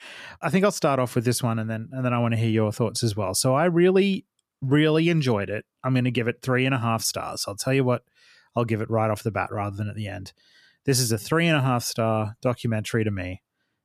i think i'll start off with this one and then, and then i want to hear your thoughts as well so i really really enjoyed it i'm going to give it three and a half stars i'll tell you what i'll give it right off the bat rather than at the end this is a three and a half star documentary to me